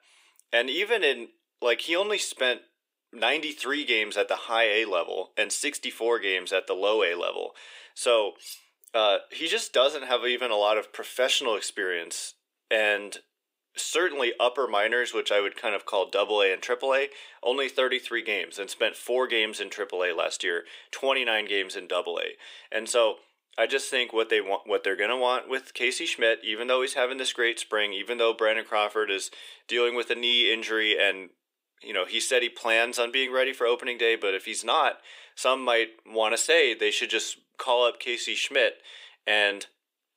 And even in like, he only spent 93 games at the high A level and 64 games at the low A level. So, uh, he just doesn't have even a lot of professional experience and. Certainly upper minors, which I would kind of call double AA and AAA, only 33 games and spent four games in AAA last year, 29 games in AA. And so I just think what they want what they're gonna want with Casey Schmidt, even though he's having this great spring, even though Brandon Crawford is dealing with a knee injury, and you know, he said he plans on being ready for opening day, but if he's not, some might want to say they should just call up Casey Schmidt and